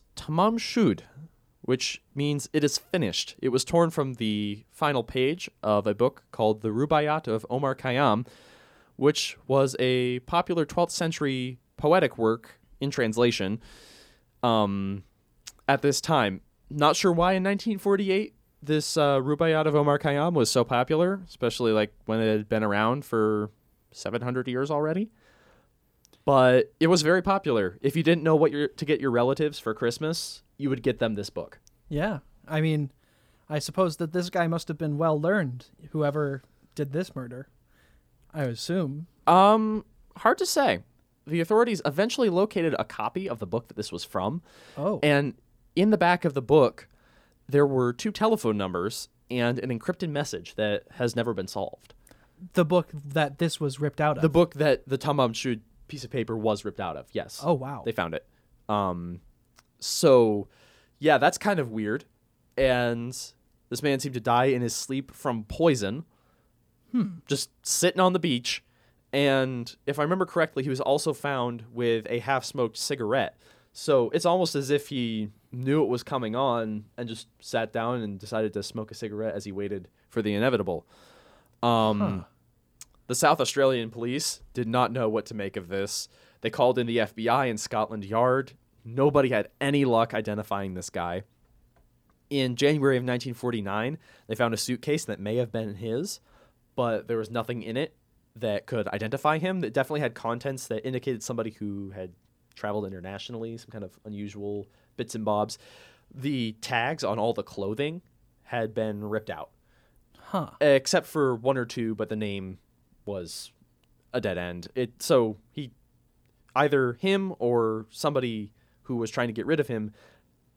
Tamam Shud, which means it is finished. It was torn from the final page of a book called the Rubaiyat of Omar Khayyam, which was a popular 12th century poetic work in translation um, at this time. Not sure why in 1948 this uh, Rubaiyat of Omar Khayyam was so popular, especially like when it had been around for 700 years already but it was very popular if you didn't know what your, to get your relatives for christmas you would get them this book yeah i mean i suppose that this guy must have been well learned whoever did this murder i assume um hard to say the authorities eventually located a copy of the book that this was from oh and in the back of the book there were two telephone numbers and an encrypted message that has never been solved the book that this was ripped out of the book that the tumabshud piece of paper was ripped out of yes oh wow they found it um so yeah that's kind of weird and this man seemed to die in his sleep from poison hmm. just sitting on the beach and if i remember correctly he was also found with a half-smoked cigarette so it's almost as if he knew it was coming on and just sat down and decided to smoke a cigarette as he waited for the inevitable um huh. The South Australian police did not know what to make of this. They called in the FBI in Scotland Yard. Nobody had any luck identifying this guy. In January of 1949, they found a suitcase that may have been his, but there was nothing in it that could identify him that definitely had contents that indicated somebody who had traveled internationally, some kind of unusual bits and bobs. The tags on all the clothing had been ripped out. huh? except for one or two but the name was a dead end. It so he either him or somebody who was trying to get rid of him